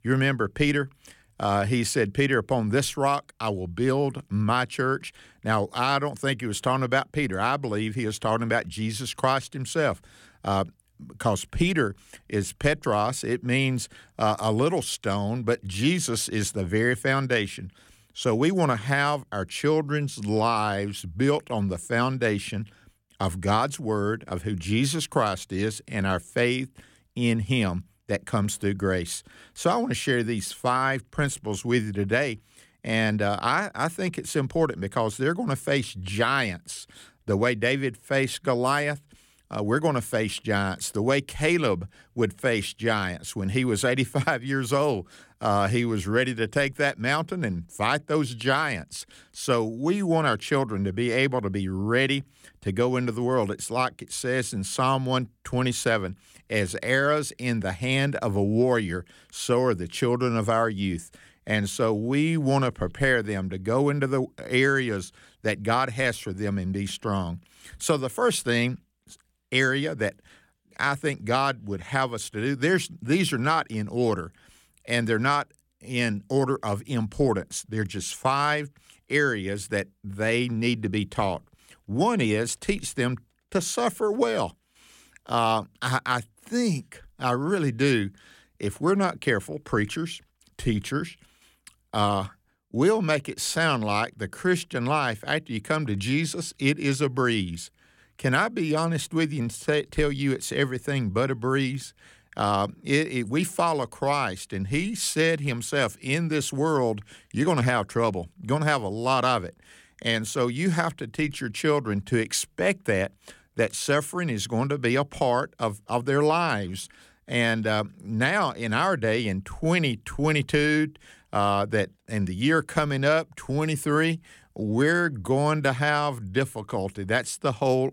You remember Peter? Uh, he said, Peter, upon this rock I will build my church. Now, I don't think he was talking about Peter. I believe he was talking about Jesus Christ himself. Uh, because Peter is Petros, it means uh, a little stone, but Jesus is the very foundation. So we want to have our children's lives built on the foundation of God's Word, of who Jesus Christ is, and our faith in him that comes through grace. So I want to share these five principles with you today and uh, I I think it's important because they're going to face giants the way David faced Goliath. Uh, we're going to face giants the way Caleb would face giants when he was 85 years old. Uh, he was ready to take that mountain and fight those giants. So, we want our children to be able to be ready to go into the world. It's like it says in Psalm 127 as arrows in the hand of a warrior, so are the children of our youth. And so, we want to prepare them to go into the areas that God has for them and be strong. So, the first thing Area that I think God would have us to do. There's, these are not in order and they're not in order of importance. They're just five areas that they need to be taught. One is teach them to suffer well. Uh, I, I think, I really do, if we're not careful, preachers, teachers, uh, we'll make it sound like the Christian life, after you come to Jesus, it is a breeze. Can I be honest with you and say, tell you it's everything but a breeze? Uh, it, it, we follow Christ and he said himself in this world you're going to have trouble, you're going to have a lot of it. And so you have to teach your children to expect that that suffering is going to be a part of, of their lives and uh, now in our day in 2022 uh, that in the year coming up 23, we're going to have difficulty. that's the whole